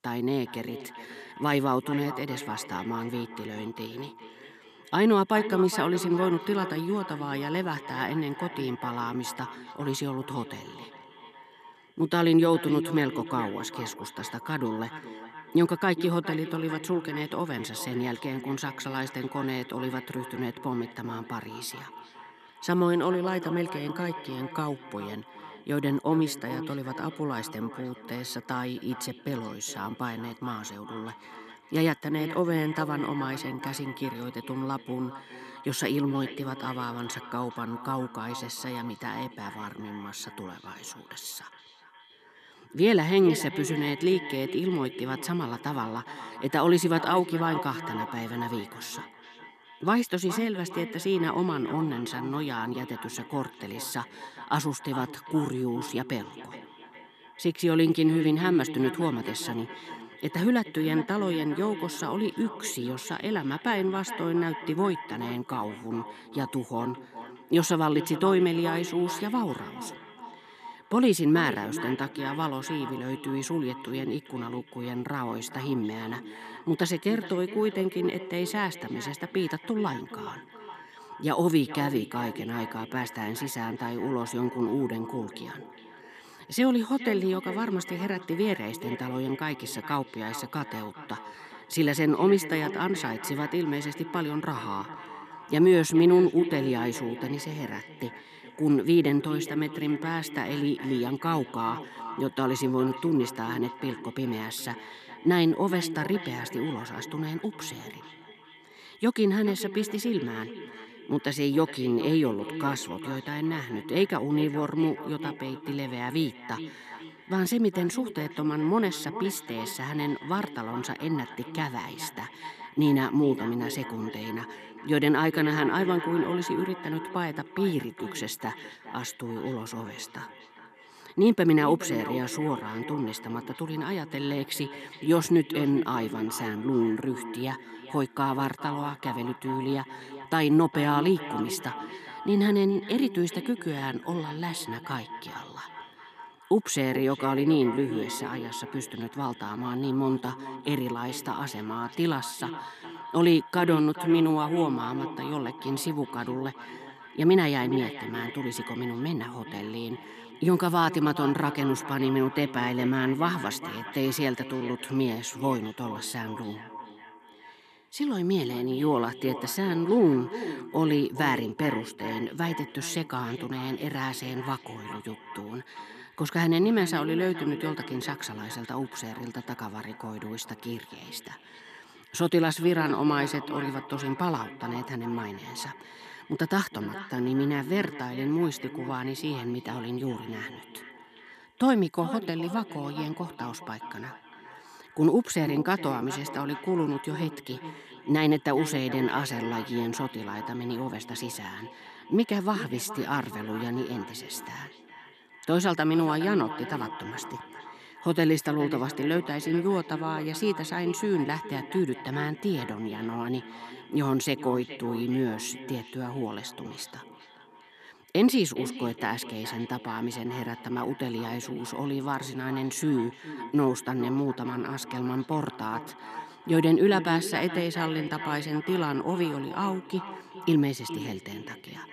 tai neekerit vaivautuneet edes vastaamaan viittilöintiini. Ainoa paikka, missä olisin voinut tilata juotavaa ja levähtää ennen kotiin palaamista, olisi ollut hotelli. Mutta olin joutunut melko kauas keskustasta kadulle, jonka kaikki hotellit olivat sulkeneet ovensa sen jälkeen, kun saksalaisten koneet olivat ryhtyneet pommittamaan Pariisia. Samoin oli laita melkein kaikkien kauppojen, joiden omistajat olivat apulaisten puutteessa tai itse peloissaan paineet maaseudulle ja jättäneet oveen tavanomaisen käsin kirjoitetun lapun, jossa ilmoittivat avaavansa kaupan kaukaisessa ja mitä epävarmimmassa tulevaisuudessa. Vielä hengissä pysyneet liikkeet ilmoittivat samalla tavalla, että olisivat auki vain kahtena päivänä viikossa – Vaihtosi selvästi, että siinä oman onnensa nojaan jätetyssä korttelissa asustivat kurjuus ja pelko. Siksi olinkin hyvin hämmästynyt huomatessani, että hylättyjen talojen joukossa oli yksi, jossa elämä päinvastoin näytti voittaneen kauhun ja tuhon, jossa vallitsi toimeliaisuus ja vauraus. Poliisin määräysten takia valosiivi löytyi suljettujen ikkunaluukkujen raoista himmeänä, mutta se kertoi kuitenkin, ettei säästämisestä piitattu lainkaan. Ja ovi kävi kaiken aikaa päästään sisään tai ulos jonkun uuden kulkijan. Se oli hotelli, joka varmasti herätti viereisten talojen kaikissa kauppiaissa kateutta, sillä sen omistajat ansaitsivat ilmeisesti paljon rahaa. Ja myös minun uteliaisuuteni se herätti, kun 15 metrin päästä, eli liian kaukaa, jotta olisin voinut tunnistaa hänet pilkkopimeässä, näin ovesta ripeästi ulos astuneen upseerin. Jokin hänessä pisti silmään, mutta se jokin ei ollut kasvot, joita en nähnyt, eikä univormu, jota peitti leveä viitta vaan se, miten suhteettoman monessa pisteessä hänen vartalonsa ennätti käväistä niinä muutamina sekunteina, joiden aikana hän aivan kuin olisi yrittänyt paeta piirityksestä, astui ulos ovesta. Niinpä minä upseeria suoraan tunnistamatta tulin ajatelleeksi, jos nyt en aivan sään luun ryhtiä, hoikkaa vartaloa, kävelytyyliä tai nopeaa liikkumista, niin hänen erityistä kykyään olla läsnä kaikkialla. Upseeri, joka oli niin lyhyessä ajassa pystynyt valtaamaan niin monta erilaista asemaa tilassa, oli kadonnut minua huomaamatta jollekin sivukadulle, ja minä jäin miettimään, tulisiko minun mennä hotelliin, jonka vaatimaton rakennus pani minut epäilemään vahvasti, ettei sieltä tullut mies voinut olla sään Silloin mieleeni juolahti, että sään lun oli väärin perustein väitetty sekaantuneen erääseen vakoilujuttuun, koska hänen nimensä oli löytynyt joltakin saksalaiselta upseerilta takavarikoiduista kirjeistä. Sotilasviranomaiset olivat tosin palauttaneet hänen maineensa, mutta niin minä vertailin muistikuvaani siihen, mitä olin juuri nähnyt. Toimiko hotelli vakoojien kohtauspaikkana? Kun upseerin katoamisesta oli kulunut jo hetki, näin että useiden aselajien sotilaita meni ovesta sisään, mikä vahvisti arvelujani entisestään. Toisaalta minua janotti tavattomasti. Hotellista luultavasti löytäisin juotavaa ja siitä sain syyn lähteä tyydyttämään tiedonjanoani, johon sekoittui myös tiettyä huolestumista. En siis usko, että äskeisen tapaamisen herättämä uteliaisuus oli varsinainen syy nousta ne muutaman askelman portaat, joiden yläpäässä eteisallin tapaisen tilan ovi oli auki, ilmeisesti helteen takia.